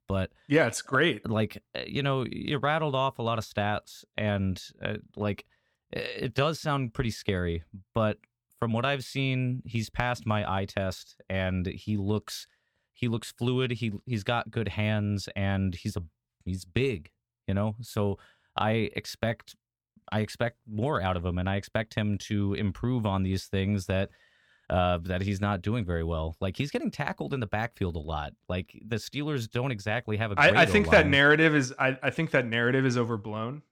but yeah, it's great, like you know you rattled off a lot of stats, and uh, like it does sound pretty scary, but from what I've seen, he's passed my eye test and he looks he looks fluid he he's got good hands and he's a he's big, you know, so i expect i expect more out of him, and I expect him to improve on these things that. Uh, that he's not doing very well. Like he's getting tackled in the backfield a lot. Like the Steelers don't exactly have a. I, I think line. that narrative is. I, I think that narrative is overblown.